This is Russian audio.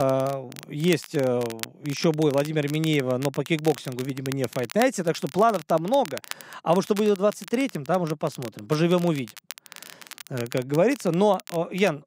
Есть еще бой Владимира Минеева, но по кикбоксингу, видимо, не в Fight Night. Так что планов там много. А вот что будет в 23-м, там уже посмотрим. Поживем-увидим, как говорится. Но, Ян,